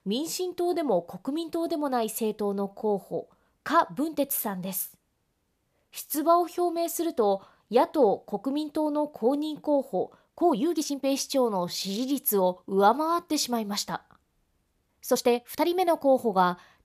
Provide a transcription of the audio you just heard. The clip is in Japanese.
民進党でも国民党でもない政党の候補下文哲さんです出馬を表明すると野党・国民党の公認候補胡有禧新平市長の支持率を上回ってしまいましたそして二人目の候補が